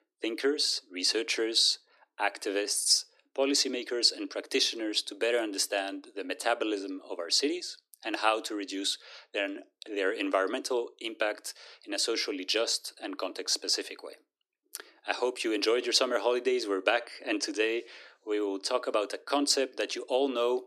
thinkers, researchers, activists, policymakers, and practitioners to better understand the metabolism of our cities and how to reduce their, their environmental impact in a socially just and context specific way. I hope you enjoyed your summer holidays. We're back, and today, we will talk about a concept that you all know